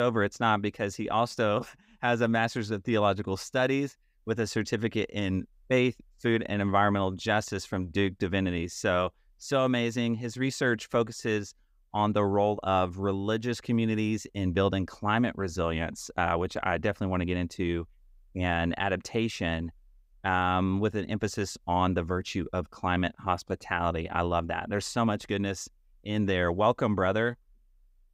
over it's not because he also has a master's of theological studies with a certificate in faith food and environmental justice from duke divinity so so amazing his research focuses on the role of religious communities in building climate resilience uh, which i definitely want to get into an in adaptation um, with an emphasis on the virtue of climate hospitality i love that there's so much goodness in there welcome brother